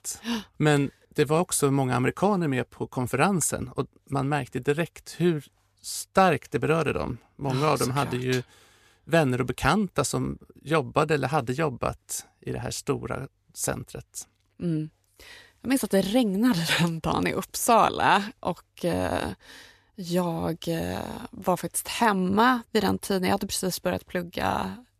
Men det var också många amerikaner med på konferensen och man märkte direkt hur starkt det berörde dem. Många oh, av dem hade klart. ju vänner och bekanta som jobbade eller hade jobbat i det här stora centret. Mm. Jag minns att det regnade den dagen i Uppsala och jag var faktiskt hemma vid den tiden, jag hade precis börjat plugga